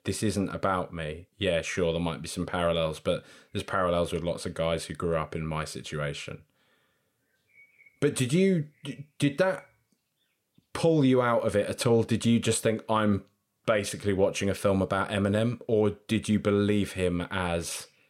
This isn't about me. Yeah, sure, there might be some parallels, but there's parallels with lots of guys who grew up in my situation. But did you, did that, pull you out of it at all did you just think i'm basically watching a film about eminem or did you believe him as